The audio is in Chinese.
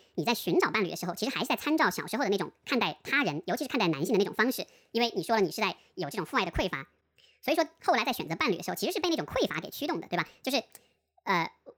你在寻找伴侣的时候，其实还是在参照小时候的那种看待他人，尤其是看待男性的那种方式。因为你说了你是在有这种父爱的匮乏，所以说后来在选择伴侣的时候，其实是被那种匮乏给驱动的，对吧？就是，呃